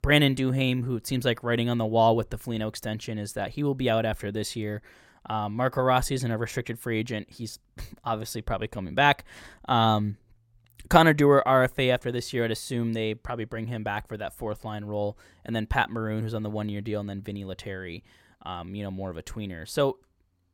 Brandon Duhame, who it seems like writing on the wall with the Fleeno extension is that he will be out after this year. Um, Marco Rossi isn't a restricted free agent. He's obviously probably coming back. Um, Connor Dewar RFA after this year, I'd assume they probably bring him back for that fourth line role. And then Pat Maroon, who's on the one year deal, and then Vinny Latari, um, you know, more of a tweener. So,